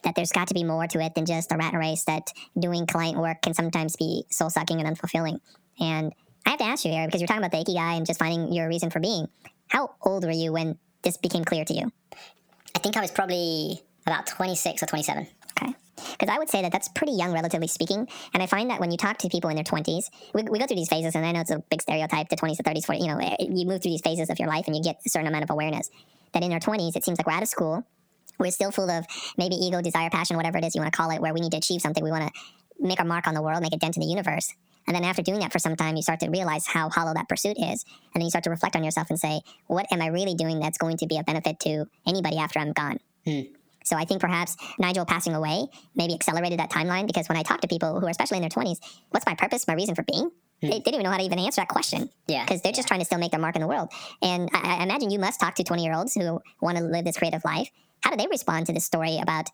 that there's got to be more to it than just a rat race. That doing client work can sometimes be soul sucking and unfulfilling, and. I have to ask you here, because you're talking about the icky guy and just finding your reason for being. How old were you when this became clear to you? I think I was probably about 26 or 27. Okay. Because I would say that that's pretty young, relatively speaking. And I find that when you talk to people in their 20s, we, we go through these phases. And I know it's a big stereotype, the 20s, the 30s, 40s, you know, it, you move through these phases of your life and you get a certain amount of awareness. That in our 20s, it seems like we're out of school. We're still full of maybe ego, desire, passion, whatever it is you want to call it, where we need to achieve something. We want to make our mark on the world, make a dent in the universe. And then after doing that for some time, you start to realize how hollow that pursuit is. And then you start to reflect on yourself and say, what am I really doing that's going to be a benefit to anybody after I'm gone? Hmm. So I think perhaps Nigel passing away maybe accelerated that timeline because when I talk to people who are especially in their twenties, what's my purpose, my reason for being? Hmm. They, they didn't even know how to even answer that question. Yeah. Because they're yeah. just trying to still make their mark in the world. And I, I imagine you must talk to 20 year olds who want to live this creative life. How do they respond to this story about